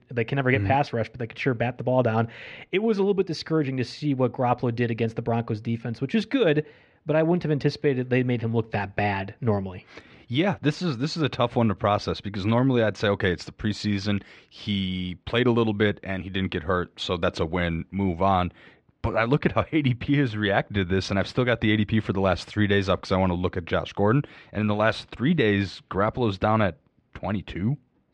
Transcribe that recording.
they can never get mm-hmm. pass rush, but they could sure bat the ball down. It was a little bit discouraging to see what Graplo did against the Broncos defense, which is good, but I wouldn't have anticipated they made him look that bad normally. Yeah, this is this is a tough one to process because normally I'd say okay, it's the preseason. He played a little bit and he didn't get hurt, so that's a win. Move on. But I look at how ADP has reacted to this, and I've still got the ADP for the last three days up because I want to look at Josh Gordon. And in the last three days, is down at